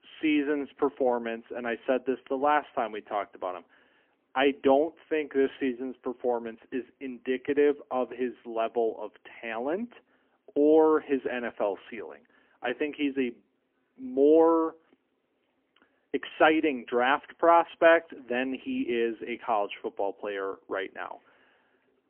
season's performance, and I said this the last time we talked about him, I don't think this season's performance is indicative of his level of talent or his NFL ceiling. I think he's a more Exciting draft prospect than he is a college football player right now.